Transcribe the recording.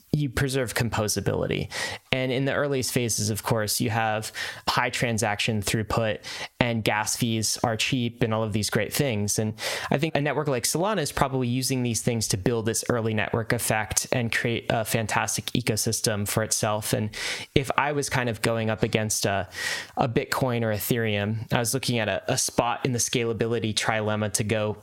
you preserve composability and in the earliest phases, of course, you have high transaction throughput and gas fees are cheap and all of these great things. And I think a network like Solana is probably using these things to build this early network effect and create a fantastic ecosystem for itself. And if I was kind of going up against a a Bitcoin or Ethereum, I was looking at a, a spot in the scalability trilemma to go